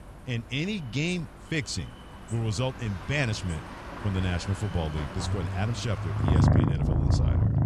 And any game fixing will result in banishment from the National Football League. This is going to Adam Schefter, ESPN NFL Insider.